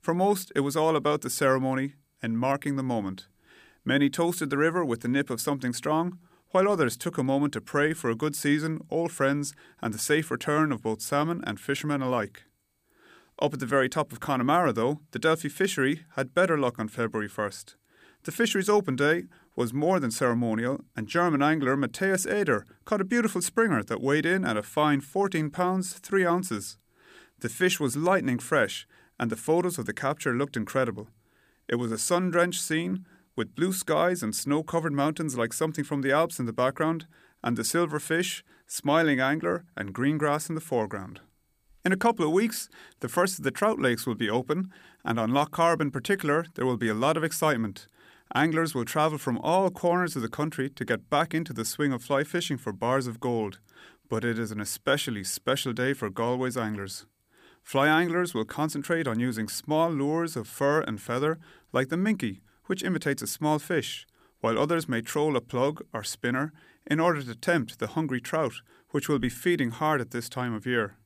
For most, it was all about the ceremony and marking the moment. Many toasted the river with the nip of something strong, while others took a moment to pray for a good season, old friends, and the safe return of both salmon and fishermen alike. Up at the very top of Connemara, though, the Delphi fishery had better luck on February 1st. The fishery's open day was more than ceremonial, and German angler Matthias Ader caught a beautiful springer that weighed in at a fine 14 pounds, 3 ounces. The fish was lightning fresh, and the photos of the capture looked incredible. It was a sun drenched scene, with blue skies and snow covered mountains like something from the Alps in the background, and the silver fish, smiling angler, and green grass in the foreground. In a couple of weeks, the first of the trout lakes will be open, and on Loch Carb in particular, there will be a lot of excitement. Anglers will travel from all corners of the country to get back into the swing of fly fishing for bars of gold, but it is an especially special day for Galway's anglers. Fly anglers will concentrate on using small lures of fur and feather, like the minke, which imitates a small fish, while others may troll a plug or spinner in order to tempt the hungry trout, which will be feeding hard at this time of year.